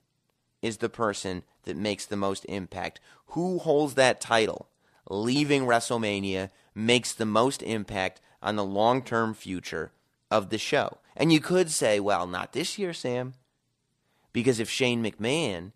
is the person that makes the most impact who holds that title leaving wrestlemania makes the most impact on the long-term future of the show and you could say well not this year sam because if shane mcmahon